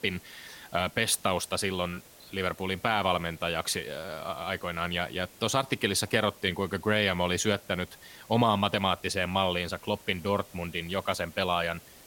pestausta silloin, Liverpoolin päävalmentajaksi aikoinaan. Ja, ja tuossa artikkelissa kerrottiin, kuinka Graham oli syöttänyt omaan matemaattiseen malliinsa Kloppin Dortmundin jokaisen pelaajan